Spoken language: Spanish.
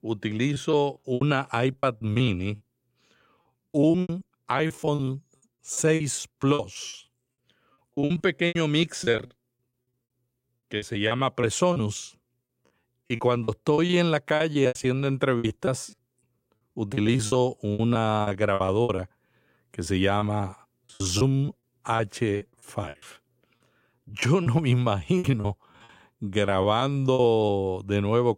Utilizo una iPad mini, un iPhone 6 Plus, un pequeño mixer que se llama Presonus, y cuando estoy en la calle haciendo entrevistas, utilizo una grabadora que se llama Zoom H5. Yo no me imagino. Grabando de nuevo